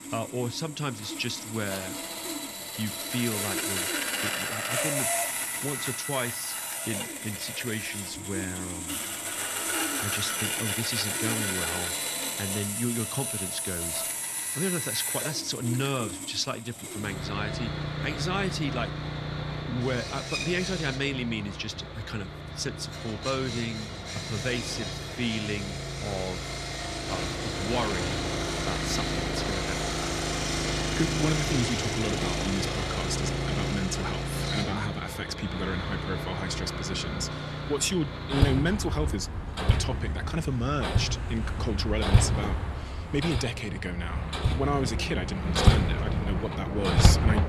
Uh, or sometimes it's just where you feel like you're. you're, you're like I've been once or twice. In, in situations where um, I just think, "Oh, this isn't going well," and then you, your confidence goes. I mean, I don't know if that's quite that's sort of nerves, which is slightly different from anxiety. Anxiety, like where, uh, but the anxiety I mainly mean is just a kind of sense of foreboding, a pervasive feeling of um, of worry about something that's going to happen. Because one of the themes we talk a lot about on this podcast is about mental health and about wow. how that affects people that are in high-profile, high-stress positions. What's your, you know, mental health is a topic that kind of emerged in cultural relevance about maybe a decade ago now. But when I was a kid, I didn't understand it. I didn't know what that was. And I,